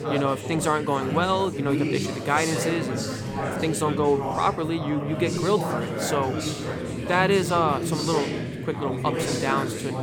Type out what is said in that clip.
you know, if things aren't going well, you know, you have to issue the guidances and. If things don't go properly, you, you get grilled for it. So, that is uh some little quick little ups and downs to